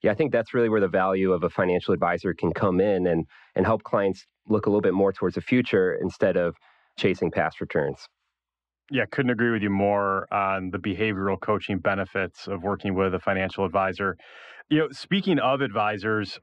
yeah, I think that's really where the value of a financial advisor can come in and, and help clients look a little bit more towards the future instead of chasing past returns. Yeah, couldn't agree with you more on the behavioral coaching benefits of working with a financial advisor. You know, speaking of advisors,